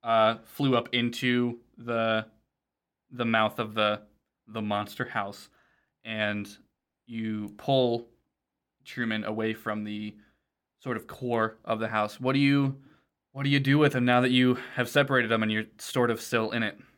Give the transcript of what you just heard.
uh, flew up into the, the mouth of the, the monster house, and you pull, Truman away from the, sort of core of the house. What do you, what do you do with him now that you have separated him and you're sort of still in it?